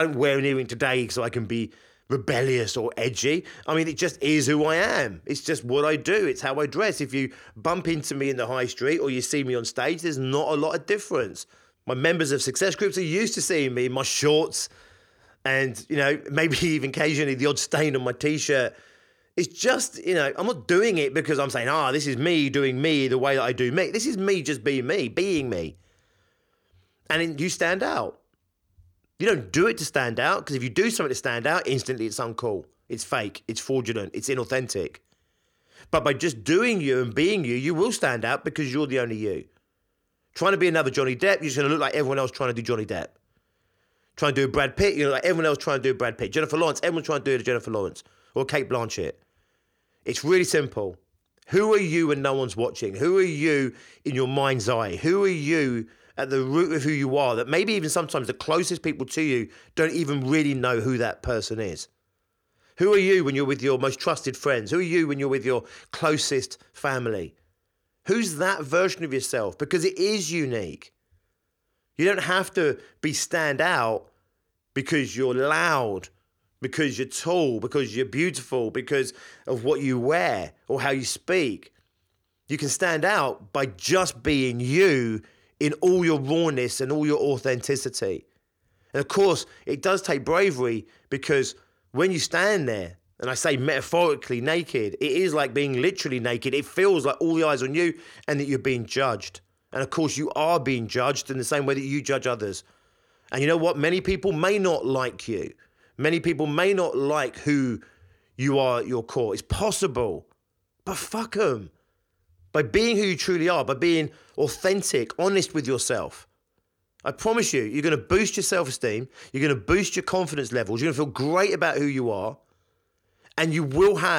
don't wear an earring today because so I can be rebellious or edgy. I mean, it just is who I am. It's just what I do. It's how I dress. If you bump into me in the high street or you see me on stage, there's not a lot of difference. My members of success groups are used to seeing me in my shorts and, you know, maybe even occasionally the odd stain on my t-shirt it's just, you know, i'm not doing it because i'm saying, ah, oh, this is me doing me the way that i do me. this is me just being me, being me. and then you stand out. you don't do it to stand out because if you do something to stand out, instantly it's uncool. it's fake. it's fraudulent. it's inauthentic. but by just doing you and being you, you will stand out because you're the only you. trying to be another johnny depp, you're just going to look like everyone else trying to do johnny depp. trying to do brad pitt, you know, like everyone else trying to do brad pitt, jennifer lawrence, everyone trying to do it to jennifer lawrence, or kate blanchett. It's really simple. Who are you when no one's watching? Who are you in your mind's eye? Who are you at the root of who you are that maybe even sometimes the closest people to you don't even really know who that person is? Who are you when you're with your most trusted friends? Who are you when you're with your closest family? Who's that version of yourself? Because it is unique. You don't have to be stand out because you're loud. Because you're tall, because you're beautiful, because of what you wear or how you speak. You can stand out by just being you in all your rawness and all your authenticity. And of course, it does take bravery because when you stand there, and I say metaphorically naked, it is like being literally naked. It feels like all the eyes on you and that you're being judged. And of course, you are being judged in the same way that you judge others. And you know what? Many people may not like you. Many people may not like who you are at your core. It's possible, but fuck them. By being who you truly are, by being authentic, honest with yourself, I promise you, you're going to boost your self esteem. You're going to boost your confidence levels. You're going to feel great about who you are. And you will